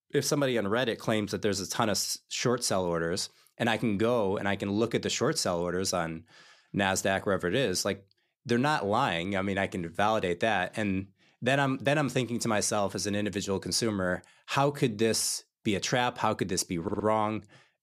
if somebody on reddit claims that there's a ton of short sell orders and I can go and I can look at the short sell orders on Nasdaq, wherever it is, like they're not lying. I mean, I can validate that. And then I'm then I'm thinking to myself as an individual consumer, how could this be a trap? How could this be wrong?